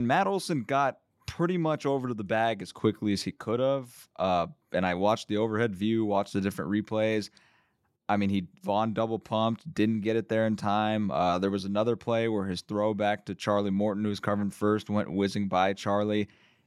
Matt Olson got Pretty much over to the bag as quickly as he could have, uh, and I watched the overhead view, watched the different replays. I mean, he Vaughn double pumped, didn't get it there in time. Uh, there was another play where his throw back to Charlie Morton, who was covering first, went whizzing by Charlie.